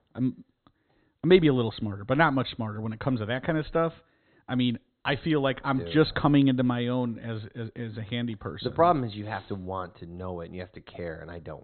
I'm maybe a little smarter, but not much smarter when it comes to that kind of stuff. I mean, I feel like I'm just coming into my own as, as, as, a handy person. The problem is you have to want to know it and you have to care. And I